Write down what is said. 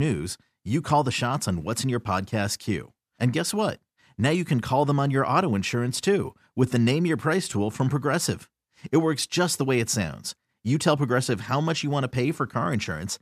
news, you call the shots on what's in your podcast queue. And guess what? Now you can call them on your auto insurance too with the Name Your Price tool from Progressive. It works just the way it sounds. You tell Progressive how much you want to pay for car insurance,